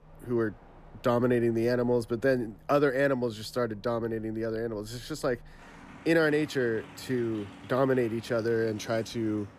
who were dominating the animals, but then other animals just started dominating the other animals. It's just like in our nature to dominate each other and try to